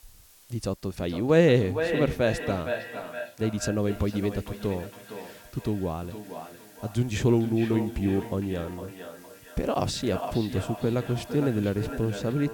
18 fai, uè, super festa. Dai 19 in poi diventa tutto, tutto uguale. Aggiungi solo un 1 in più ogni anno. Però, sì, appunto, su quella questione della